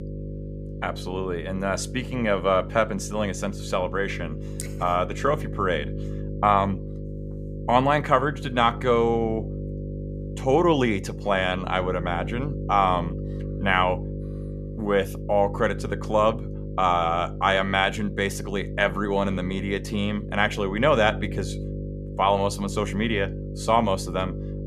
absolutely. and uh, speaking of uh, pep instilling a sense of celebration, uh, the trophy parade. Um, online coverage did not go totally to plan, i would imagine. Um, now, with all credit to the club, uh, i imagine basically everyone in the media team, and actually we know that because follow most of them on social media, saw most of them.